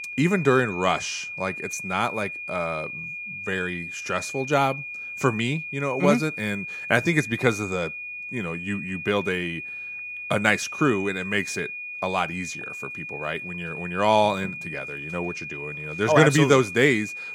even during rush like it's not like a very stressful job for me you know it wasn't mm-hmm. and, and i think it's because of the you know you you build a a nice crew and it makes it a lot easier for people right when you're when you're all in mm-hmm. it together you know what you're doing you know there's oh, going to be those days